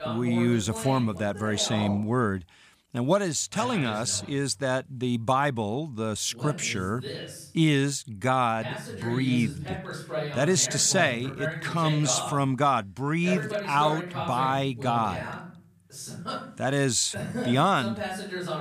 We use a form of that very same word. And what is telling us is that the Bible, the scripture, is God breathed? That is to say, it comes from God, breathed out by God. That is beyond